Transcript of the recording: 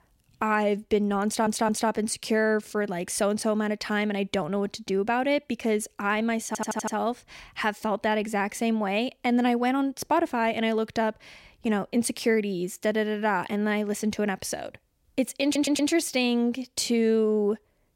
I've been nonstop insecure for like so and so amount of time and I don't know what to do about it, because I myself have felt that exact same way. And then I went on Spotify and I looked up, you know, insecurities, da da da da, and I listened to an episode. It's interesting to